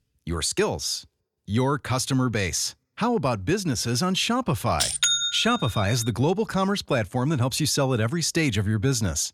your skills, your customer base. How about businesses on Shopify? Shopify is the global commerce platform that helps you sell at every stage of your business